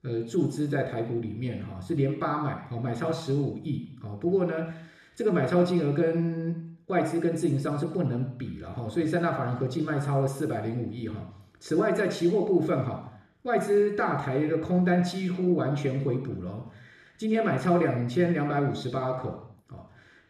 呃注资在台股里面哈，是连八买，好买超十五亿，不过呢，这个买超金额跟外资跟自营商是不能比了哈，所以三大法人合计卖超了四百零五亿哈。此外，在期货部分哈，外资大台的空单几乎完全回补了。今天买超两千两百五十八口哦